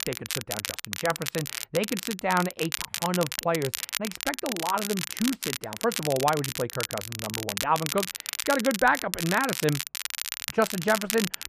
They could sit down Justin Jefferson. They could sit down a ton of players. And I expect a lot of them to sit down. First of all, why would you play Kirk Cousins, number one? Dalvin Cook. He's got a good backup in Madison. Justin Jefferson,